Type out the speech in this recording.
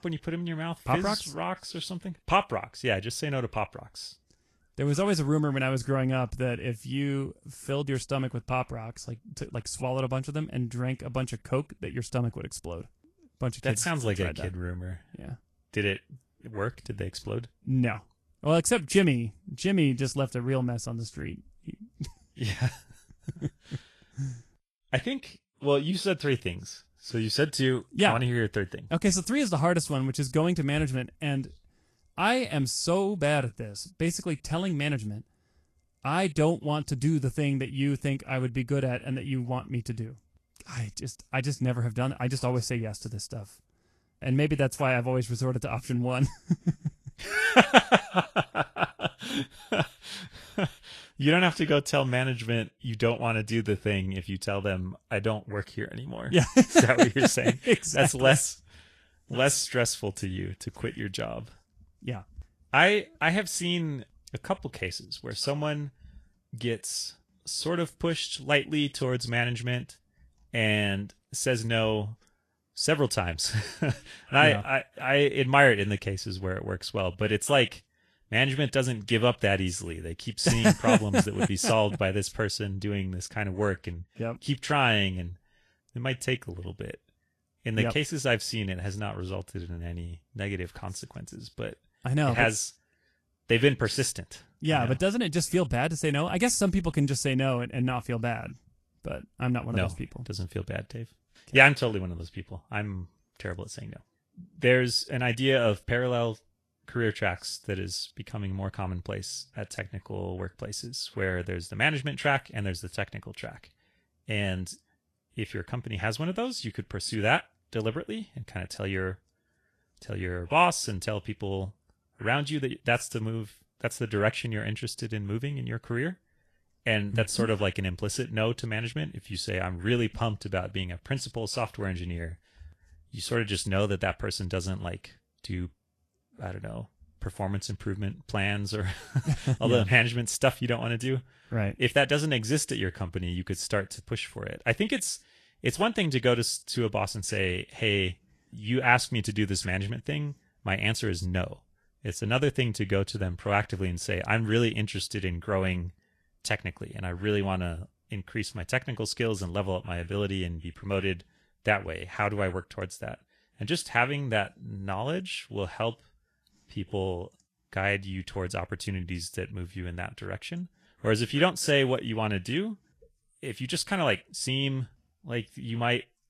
when you put them in your mouth? Fizz pop rocks, rocks or something? Pop rocks. Yeah, just say no to pop rocks. There was always a rumor when I was growing up that if you filled your stomach with pop rocks, like to, like swallowed a bunch of them and drank a bunch of Coke, that your stomach would explode. A Bunch of that kids sounds like a kid that. rumor. Yeah. Did it work? Did they explode? No. Well, except Jimmy. Jimmy just left a real mess on the street. Yeah. I think. Well, you said three things. So you said two. Yeah. I want to hear your third thing. Okay. So three is the hardest one, which is going to management, and I am so bad at this. Basically, telling management I don't want to do the thing that you think I would be good at and that you want me to do. I just, I just never have done. It. I just always say yes to this stuff, and maybe that's why I've always resorted to option one. You don't have to go tell management you don't want to do the thing if you tell them I don't work here anymore. Yeah. Is that what you're saying? exactly. That's less less stressful to you to quit your job. Yeah. I I have seen a couple cases where someone gets sort of pushed lightly towards management and says no several times. and yeah. I, I I admire it in the cases where it works well, but it's like Management doesn't give up that easily. They keep seeing problems that would be solved by this person doing this kind of work, and yep. keep trying. And it might take a little bit. In the yep. cases I've seen, it has not resulted in any negative consequences. But I know it but has they've been persistent. Yeah, you know. but doesn't it just feel bad to say no? I guess some people can just say no and, and not feel bad, but I'm not one no, of those people. It doesn't feel bad, Dave. Okay. Yeah, I'm totally one of those people. I'm terrible at saying no. There's an idea of parallel career tracks that is becoming more commonplace at technical workplaces where there's the management track and there's the technical track. And if your company has one of those, you could pursue that deliberately and kind of tell your, tell your boss and tell people around you that that's the move. That's the direction you're interested in moving in your career. And mm-hmm. that's sort of like an implicit no to management. If you say I'm really pumped about being a principal software engineer, you sort of just know that that person doesn't like to, i don't know performance improvement plans or all yeah. the management stuff you don't want to do right if that doesn't exist at your company you could start to push for it i think it's it's one thing to go to, to a boss and say hey you asked me to do this management thing my answer is no it's another thing to go to them proactively and say i'm really interested in growing technically and i really want to increase my technical skills and level up my ability and be promoted that way how do i work towards that and just having that knowledge will help people guide you towards opportunities that move you in that direction whereas if you don't say what you want to do if you just kind of like seem like you might